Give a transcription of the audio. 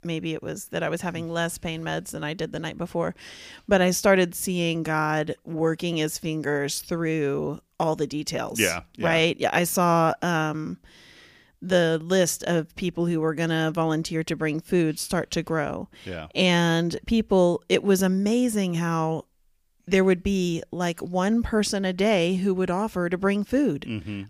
Maybe it was that I was having less pain meds than I did the night before, but I started seeing God working His fingers through all the details. Yeah, yeah. right. Yeah, I saw um, the list of people who were going to volunteer to bring food start to grow. Yeah, and people. It was amazing how there would be like one person a day who would offer to bring food